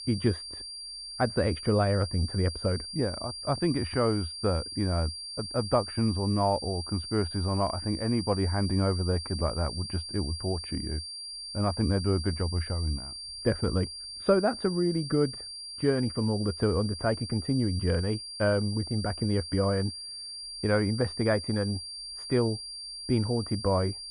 it just adds the extra layer i think to the episode yeah I, I think it shows that you know abductions or not or conspiracies or not i think anybody handing over their kid like that would just it would torture you and i think they do a good job of showing that definitely so that's a really good journey for mulder to undertake a continuing journey um, with him back in the fbi and you know investigating and still being haunted by